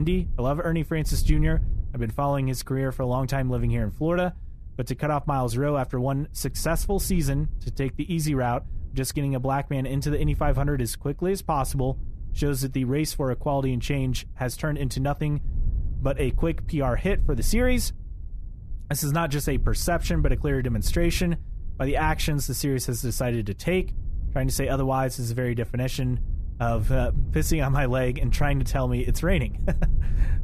I love Ernie Francis Jr. I've been following his career for a long time living here in Florida but to cut off Miles Rowe after one successful season to take the easy route just getting a black man into the Indy 500 as quickly as possible shows that the race for equality and change has turned into nothing but a quick PR hit for the series this is not just a perception, but a clear demonstration by the actions the series has decided to take. Trying to say otherwise is the very definition of uh, pissing on my leg and trying to tell me it's raining.